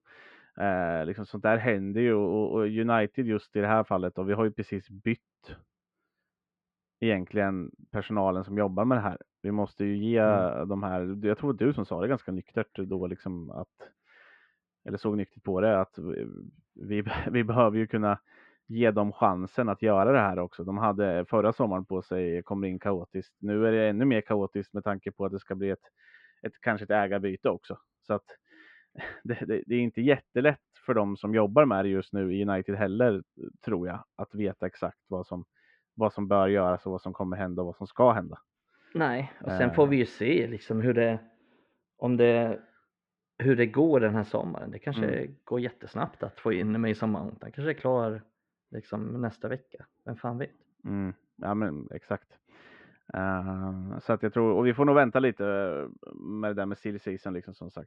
Eh, liksom Sånt där händer ju. Och, och United just i det här fallet, Och vi har ju precis bytt egentligen personalen som jobbar med det här. Vi måste ju ge mm. de här, jag tror att du som sa det ganska nyktert då, liksom att, eller såg nyktert på det, att vi, vi behöver ju kunna ge dem chansen att göra det här också. De hade förra sommaren på sig, kommer in kaotiskt. Nu är det ännu mer kaotiskt med tanke på att det ska bli ett, ett kanske ett ägarbyte också. Så att det, det, det är inte jättelätt för de som jobbar med det just nu i United heller, tror jag, att veta exakt vad som, vad som bör göras, och vad som kommer hända och vad som ska hända. Nej, och sen får vi ju se liksom hur, det, om det, hur det går den här sommaren. Det kanske mm. går jättesnabbt att få in mig i sommaren, Jag kanske är klar liksom nästa vecka. Vem fan vet? Mm. Ja, men exakt. Uh, så att jag tror, och vi får nog vänta lite med det där med season, liksom, som